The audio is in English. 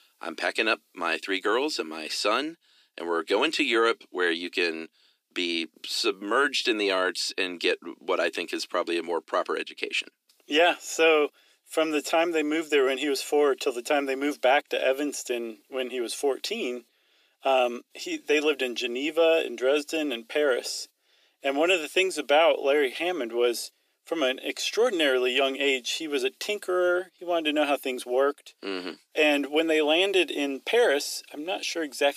I'm packing up my three girls and my son, and we're going to Europe where you can be submerged in the arts and get what I think is probably a more proper education. Yeah. So. From the time they moved there when he was four till the time they moved back to Evanston when he was fourteen, um, he they lived in Geneva and Dresden and Paris. And one of the things about Larry Hammond was, from an extraordinarily young age, he was a tinkerer. He wanted to know how things worked. Mm-hmm. And when they landed in Paris, I'm not sure